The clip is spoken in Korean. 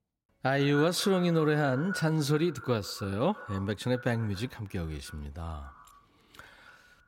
아이유와 수롱이 노래한 잔소리 듣고 왔어요. 백천의 백뮤직 함께하고 계십니다.